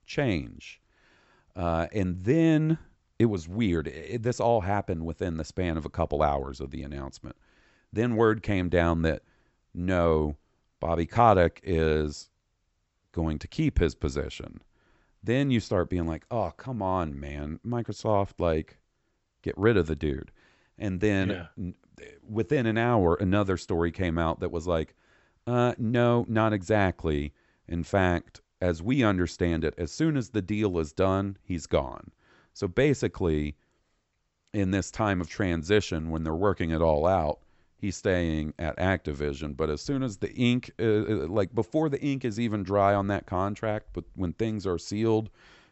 change. Uh, and then it was weird. It, this all happened within the span of a couple hours of the announcement. Then word came down that no, Bobby Kotick is going to keep his position then you start being like oh come on man microsoft like get rid of the dude and then yeah. n- within an hour another story came out that was like uh no not exactly in fact as we understand it as soon as the deal is done he's gone so basically in this time of transition when they're working it all out He's staying at Activision, but as soon as the ink, is, like before the ink is even dry on that contract, but when things are sealed